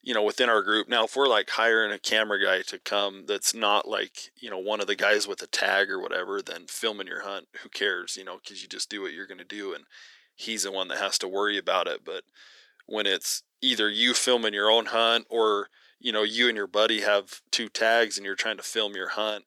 you know within our group now if we're like hiring a camera guy to come that's not like you know one of the guys with a tag or whatever then filming your hunt who cares you know because you just do what you're gonna do and he's the one that has to worry about it but when it's either you filming your own hunt or you know, you and your buddy have two tags and you're trying to film your hunt,